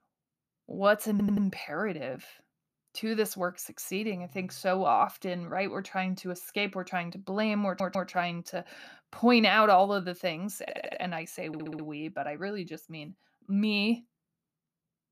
what's imperative to this work succeeding. I think so often, right, we're trying to escape, we're trying to blame, we're trying to point out all of the things. And I say we, but I really just mean me,